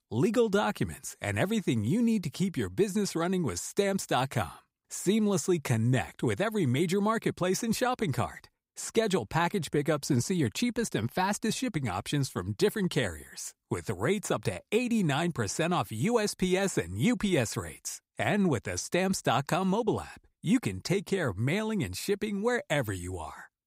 legal documents, and everything you need to keep your business running with Stamps.com seamlessly connect with every major marketplace and shopping cart. Schedule package pickups and see your cheapest and fastest shipping options from different carriers with rates up to 89% off USPS and UPS rates. And with the stamps.com mobile app, you can take care of mailing and shipping wherever you are.